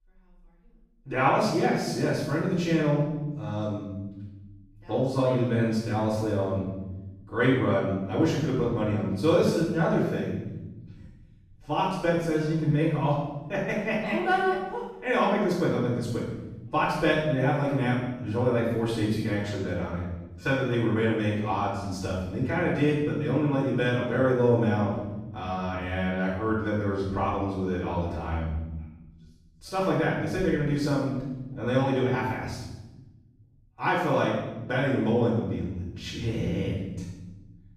he went. Dallas, yes, yes. Friend of the channel. Um Dallas Bulls on Leon. events, Dallas Leong. Great run. I wish I could have put money on him. So this is another thing. Foxbet oh, oh, says no. you can make all that. oh, no. Anyway, I'll make this quick. I'll make this quick. Foxbet, okay. they have like an app. There's only like four states you can actually bet on it said that they were going to make odds and stuff and they kind of did but they only let you bet a very low amount uh, and i heard that there was problems with it all the time I don't know. Just stuff like that they say they're going to do some and they only do it half-assed i feel like betting and bowling would be legit